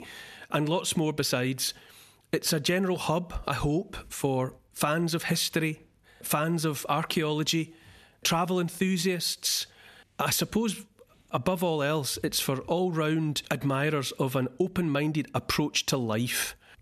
and lots more besides. It's a general hub, I hope, for fans of history, fans of archaeology, travel enthusiasts. I suppose, above all else, it's for all round admirers of an open minded approach to life,